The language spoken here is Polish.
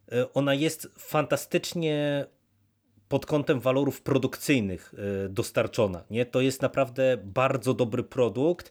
ona jest fantastycznie pod kątem walorów produkcyjnych dostarczona. Nie, To jest naprawdę bardzo dobry produkt.